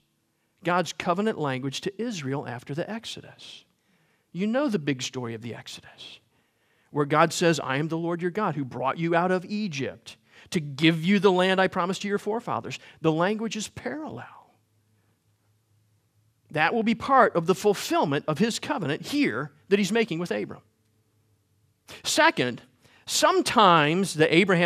God's covenant language to Israel after the Exodus. You know the big story of the Exodus, where God says, I am the Lord your God, who brought you out of Egypt to give you the land I promised to your forefathers. The language is parallel. That will be part of the fulfillment of his covenant here that he's making with Abram. Second, sometimes the